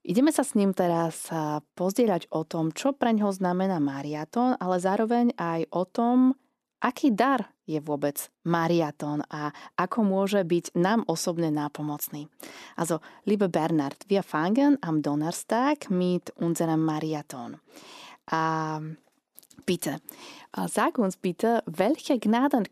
Ideme sa s ním teraz pozdieľať o tom, čo pre ňoho znamená Mariatón, ale zároveň aj o tom, aký dar je vôbec Mariatón a ako môže byť nám osobne nápomocný. Azo, liebe Bernard, wir fangen am Donnerstag mit unserem Mariatón. Uh, bitte, uh, sag uns bitte, welche Gnaden